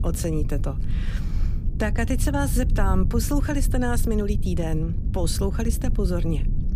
oceníte to. Tak a teď se vás zeptám, poslouchali jste nás minulý týden, poslouchali jste pozorně,